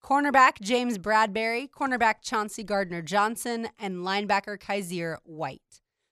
cornerback James Bradbury, cornerback Chauncey Gardner Johnson, and linebacker Kaiser White.